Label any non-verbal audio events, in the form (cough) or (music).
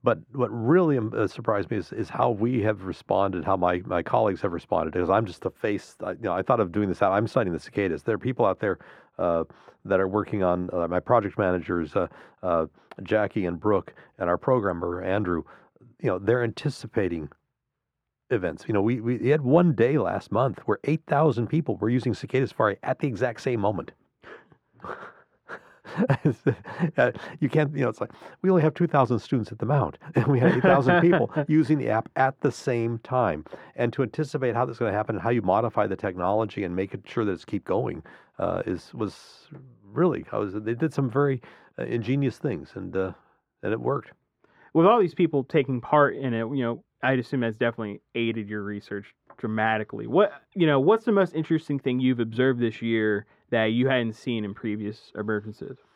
but what really surprised me is, is how we have responded, how my, my colleagues have responded. Because I'm just the face. You know, I thought of doing this. Out, I'm citing the cicadas. There are people out there uh, that are working on uh, my project managers, uh, uh, Jackie and Brooke, and our programmer Andrew. You know, they're anticipating events. You know, we we had one day last month where 8,000 people were using Cicadas for at the exact same moment. (laughs) (laughs) you can't, you know, it's like we only have 2,000 students at the Mount and we have 8,000 people (laughs) using the app at the same time. And to anticipate how this is going to happen and how you modify the technology and make it sure that it's keep going uh, is was really, I was, they did some very uh, ingenious things and, uh, and it worked. With all these people taking part in it, you know, I'd assume that's definitely aided your research dramatically what you know what's the most interesting thing you've observed this year that you hadn't seen in previous emergencies